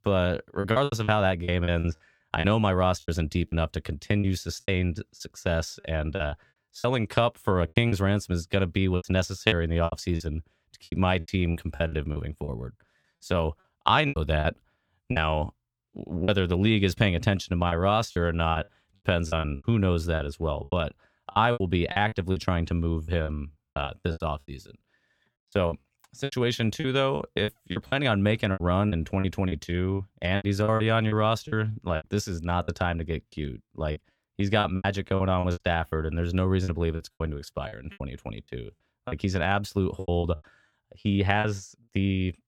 but regardless of how that game ends I know my roster isn't deep enough to continue sustained success, and uh, selling Cup for a Kings ransom is going to be what's necessary in the offseason to keep my team competitive moving forward. So I know that. Now, whether the league is paying attention to my roster or not depends on who knows that as well, but I will be actively trying to move him uh, this offseason. So. Situation too, though, if you're planning on making a run in 2022 and he's already on your roster, like this is not the time to get cute. Like he's got magic going on with Stafford, and there's no reason to believe it's going to expire in 2022. Like he's an absolute hold. He has the